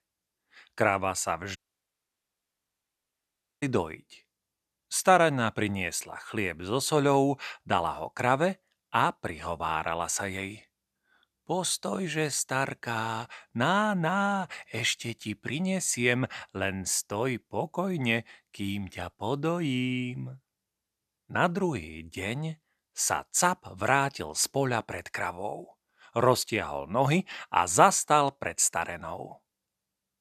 Krava sa vždy mali dojiť. Starena priniesla chlieb so soľou, dala ho krave a prihovárala sa jej. Postoj, že starká, ná, ná, ešte ti prinesiem, len stoj pokojne, kým ťa podojím. Na druhý deň sa cap vrátil z pola pred kravou, roztiahol nohy a zastal pred starenou.